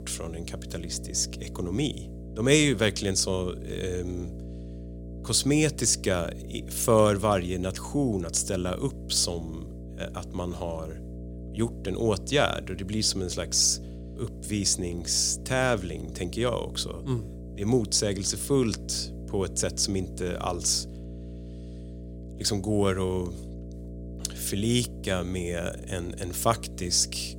från en kapitalistisk ekonomi. De är ju verkligen så eh, kosmetiska för varje nation att ställa upp som att man har gjort en åtgärd och det blir som en slags uppvisningstävling tänker jag också. Mm. Det är motsägelsefullt på ett sätt som inte alls liksom går att förlika med en, en faktisk